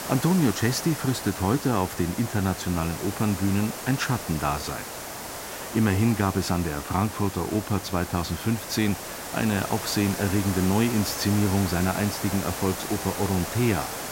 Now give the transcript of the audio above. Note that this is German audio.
Antonio Cesti fristet heute auf den internationalen Opernbühnen ein Schattendasein. Immerhin gab es an der Frankfurter Oper 2015 eine aufsehenerregende Neuinszenierung seiner einstigen Erfolgsoper Oronthea,